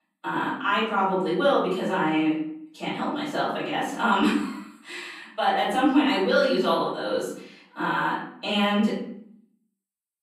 Uh, I probably will, because I can't help myself, I guess. Um, but at some point, I will use all of those. Uh, and